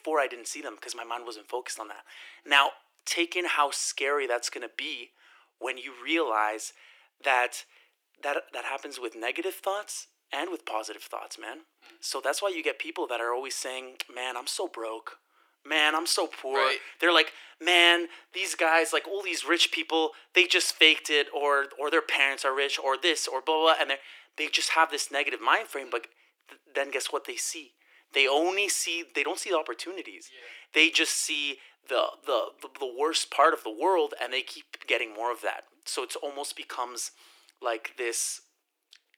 I didn't see them because my mind wasn't focused on that. Now take in how scary that's gonna be when you realize that that, that happens with negative thoughts. And with positive thoughts, man. Mm. So that's why you get people that are always saying, "Man, I'm so broke. Man, I'm so poor." Right. They're like, "Man, these guys, like all these rich people, they just faked it, or or their parents are rich, or this, or blah blah." blah. And they they just have this negative mind frame. But th- then guess what they see? They only see. They don't see the opportunities. Yeah. They just see the, the the the worst part of the world, and they keep getting more of that. So it's almost becomes like this